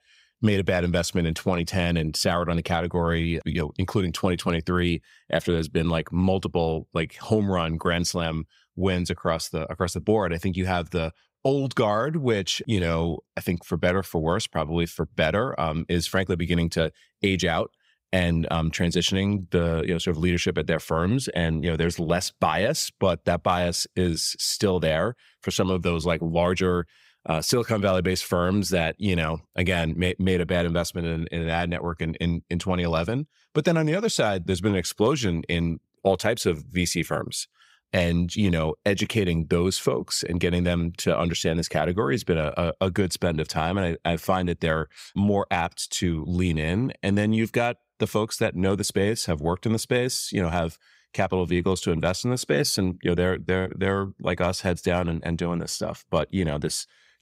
made a bad investment in 2010 and soured on the category, you know, including 2023. After there's been like multiple like home run, grand slam wins across the across the board, I think you have the old guard, which you know, I think for better for worse, probably for better, um, is frankly beginning to age out. And um, transitioning the you know, sort of leadership at their firms, and you know, there's less bias, but that bias is still there for some of those like larger uh, Silicon Valley-based firms that you know, again, ma- made a bad investment in, in an ad network in, in in 2011. But then on the other side, there's been an explosion in all types of VC firms, and you know, educating those folks and getting them to understand this category has been a, a good spend of time, and I, I find that they're more apt to lean in. And then you've got the folks that know the space have worked in the space, you know, have capital vehicles to invest in the space, and you know they're they're they're like us, heads down and and doing this stuff. But you know, this